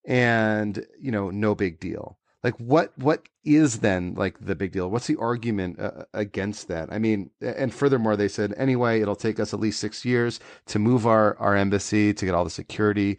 and, you know, no big deal. Like what what is then like the big deal? What's the argument uh, against that? I mean, and furthermore they said anyway it'll take us at least 6 years to move our, our embassy, to get all the security